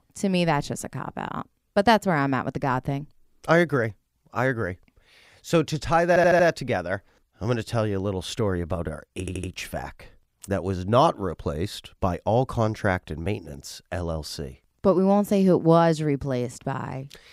to me that's just a cop out. But that's where I'm at with the God thing. I agree. I agree. So, to tie that together, I'm going to tell you a little story about our HVAC that was not replaced by All Contracted Maintenance LLC. But we won't say who it was replaced by